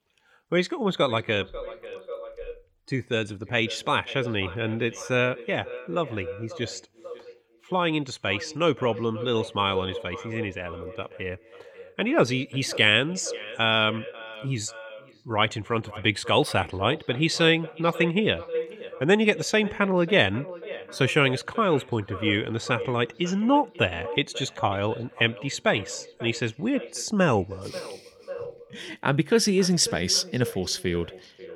well, he's got almost got like a two-thirds of the page splash, hasn't he? and it's, uh, yeah, lovely. he's just flying into space. no problem. little smile on his face. he's in his element up here. and he does he, he scans. Um, he's right in front of the big skull satellite, but he's saying nothing here. and then you get the same panel again. So, showing us Kyle's point of view, and the satellite is not there. It's just Kyle and empty space. And he says, Weird smell, though. and because he is in space, in a force field,